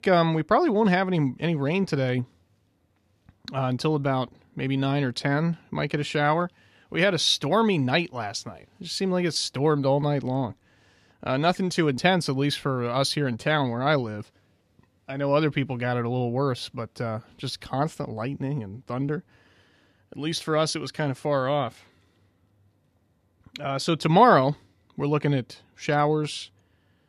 um, we probably won't have any any rain today. Uh, until about maybe 9 or 10, might get a shower. We had a stormy night last night. It just seemed like it stormed all night long. Uh, nothing too intense, at least for us here in town where I live. I know other people got it a little worse, but uh, just constant lightning and thunder. At least for us, it was kind of far off. Uh, so, tomorrow, we're looking at showers,